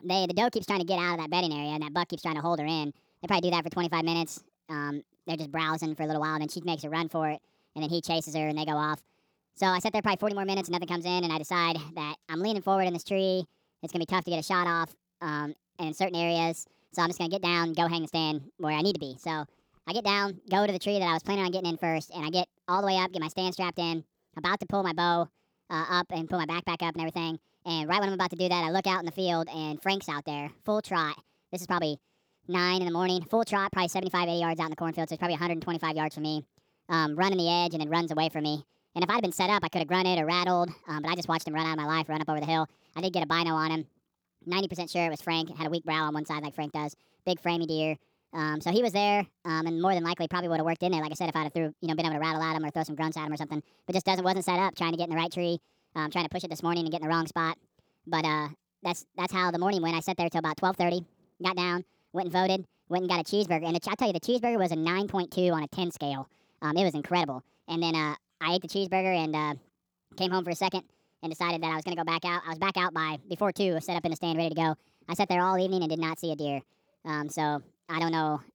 they the doe keeps trying to get out of that bedding area, and that buck keeps trying to hold her in. They probably do that for 25 minutes. Um, they're just browsing for a little while, and then she makes a run for it, and then he chases her, and they go off. So I sit there probably 40 more minutes, and nothing comes in, and I decide that I'm leaning forward in this tree. It's going to be tough to get a shot off um and in certain areas. So I'm just going to get down, go hang the stand where I need to be. So I get down, go to the tree that I was planning on getting in first and I get all the way up, get my stand strapped in, about to pull my bow uh, up and pull my backpack up and everything. And right when I'm about to do that, I look out in the field and Franks out there, full trot. This is probably Nine in the morning, full trot, probably 75 80 yards out in the cornfield. So it's probably 125 yards for me. Um, running the edge and then runs away from me. And if I'd have been set up, I could have grunted or rattled, um, but I just watched him run out of my life, run up over the hill. I did get a bino on him. 90% sure it was Frank, had a weak brow on one side, like Frank does. Big framey deer. Um, so he was there. Um, and more than likely, probably would have worked in there. Like I said, if I'd have threw, you know, been able to rattle at them or throw some grunts at them or something, but just doesn't wasn't set up. Trying to get in the right tree, um, trying to push it this morning and get in the wrong spot. But uh, that's that's how the morning went. I sat there till about twelve thirty, got down, went and voted, went and got a cheeseburger. And I tell you, the cheeseburger was a nine point two on a ten scale. Um, it was incredible. And then. Uh, I ate the cheeseburger and uh came home for a second and decided that I was gonna go back out. I was back out by before two, set up in the stand, ready to go. I sat there all evening and did not see a deer. Um so I don't know.